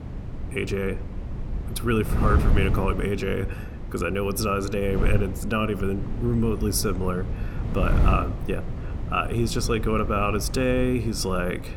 aj it's really hard for me to call him aj because i know it's not his name and it's not even remotely similar but uh yeah uh, he's just like going about his day he's like